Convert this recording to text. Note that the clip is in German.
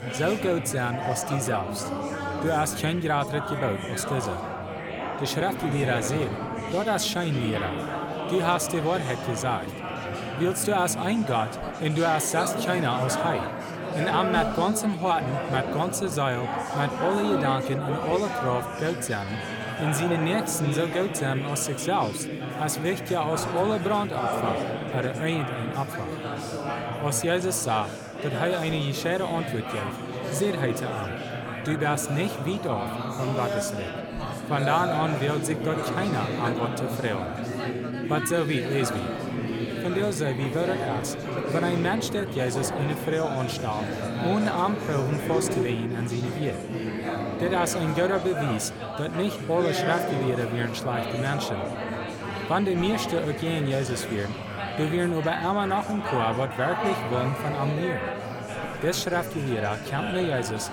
so geldsänen als die selbst. Du hast geen gratis je baot aus deze. De schrift die Lira dat is scheinlira. Du hast de Wahrheit gesagt. Willst du als ein Gott, en du als zest China aus hei. En am met ganzer harten, met ganzer zeil, met alle Gedanken in alle Kraft geldsänen, In seinen Nächsten so gut sein aus sich selbst, als wicht ja aus alle Brandopfer oder ein Opfer. Aus Jesus sagt, dort hei eine jeschere Antwort jäuf, sehr heiter am, du bärst nicht weit auf vom Gottesrecht. Von da an wird sich dort keiner am Wort zu freuen. But so les wie, les Von dir sei wie wird es, wenn ein Mensch steht Jesus eine Frau anstalten, ohne am Proben an seine Wied. Das ist ein guter Bewies, dass nicht alle Schriftgelehrer schlechte Menschen wären. Wenn die Mischte auch jen Jesus wären, dann wären über einmal noch empor, ein was wirklich wollen von am lernen. Des Schriftgelehrer kämmt nur Jesus,